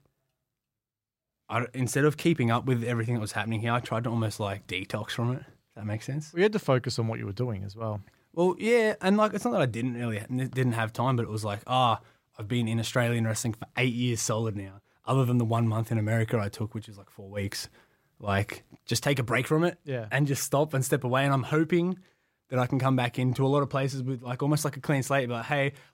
I, instead of keeping up with everything that was happening here, I tried to almost like detox from it. That makes sense. We had to focus on what you were doing as well. Well, yeah, and like it's not that I didn't really didn't have time, but it was like ah, oh, I've been in Australian wrestling for eight years solid now. Other than the one month in America I took, which is like four weeks, like just take a break from it, yeah. and just stop and step away. And I'm hoping that I can come back into a lot of places with like almost like a clean slate. But hey,